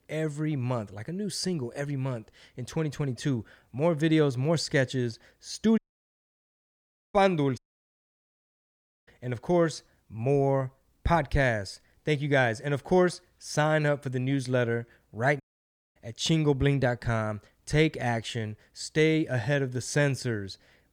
every month, like a new single every month in 2022, more videos, more sketches, studio pan dulce, and of course, more podcasts. Thank you guys. And of course, sign up for the newsletter right at chingobling.com. Take action, stay ahead of the censors.